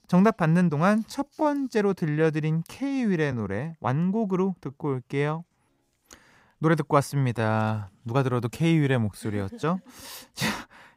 정답 받는 동안 첫 번째로 들려드린 케이윌의 노래 완곡으로 듣고 올게요 노래 듣고 왔습니다 누가 들어도 케이윌의 목소리였죠 자,